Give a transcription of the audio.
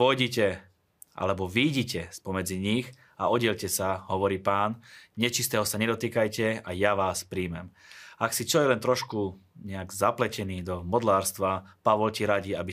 alebo vidíte spomedzi nich a oddelte sa, hovorí pán, nečistého sa nedotýkajte a ja vás príjmem. Ak si čo je len trošku nejak zapletený do modlárstva, pavol ti radí,